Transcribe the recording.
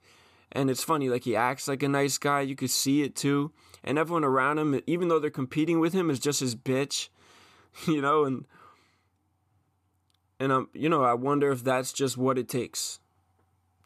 And it's funny, like he acts like a nice guy. You could see it too, and everyone around him, even though they're competing with him, is just his bitch. you know, and and I'm, you know, I wonder if that's just what it takes